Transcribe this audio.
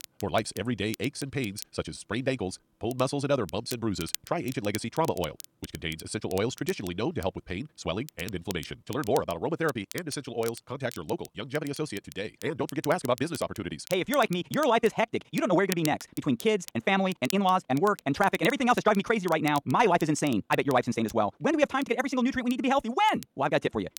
For life's everyday aches and pains, such as sprained ankles, pulled muscles, and other bumps and bruises, try Ancient Legacy Trauma Oil, which contains essential oils traditionally known to help with pain. Swelling and inflammation. To learn more about aromatherapy and essential oils, contact your local longevity associate today. And don't forget to ask about business opportunities. Hey, if you're like me, your life is hectic. You don't know where you're going to be next. Between kids and family and in laws and work and traffic and everything else that's driving me crazy right now, my life is insane. I bet your life's insane as well. When do we have time to get every single nutrient we need to be healthy? When? Well, I've got a tip for you.